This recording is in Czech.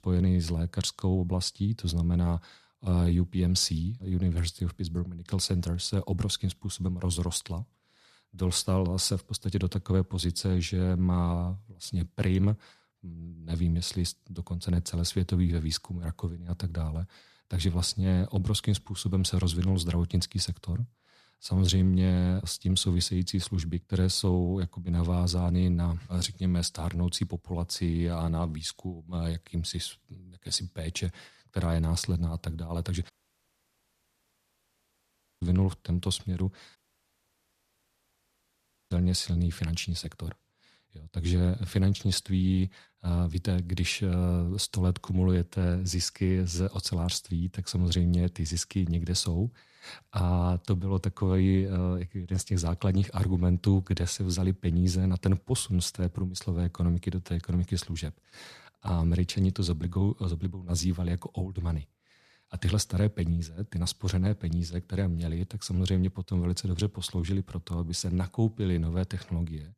s lékařskou oblastí, to znamená UPMC, University of Pittsburgh Medical Center, se obrovským způsobem rozrostla Dostal se v podstatě do takové pozice, že má vlastně prim, nevím jestli dokonce ne celosvětový ve výzkumu rakoviny a tak dále. Takže vlastně obrovským způsobem se rozvinul zdravotnický sektor. Samozřejmě s tím související služby, které jsou navázány na, řekněme, stárnoucí populaci a na výzkum jakýmsi, si péče, která je následná a tak dále. Takže rozvinul v tomto směru. neuvěřitelně silný finanční sektor takže finančníství víte, když 100 let kumulujete zisky ze ocelářství, tak samozřejmě ty zisky někde jsou. A to bylo takový jeden z těch základních argumentů, kde se vzali peníze na ten posun z té průmyslové ekonomiky do té ekonomiky služeb. A američani to s oblibou nazývali jako old money. A tyhle staré peníze, ty naspořené peníze, které měly, tak samozřejmě potom velice dobře posloužily pro to, aby se nakoupily nové technologie,